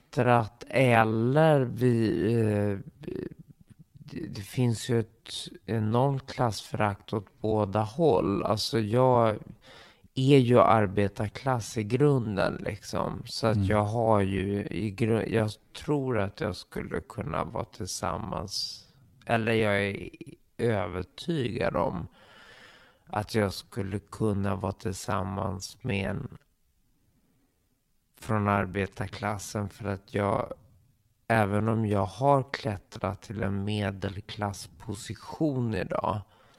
eller, vi, det finns ju ett enormt klassförakt åt båda håll. Alltså jag är ju arbetarklass i grunden, liksom. så att jag har ju, jag tror att jag skulle kunna vara tillsammans, eller jag är övertygad om att jag skulle kunna vara tillsammans med en från arbetarklassen, för att jag, även om jag har klättrat till en medelklassposition idag, mm.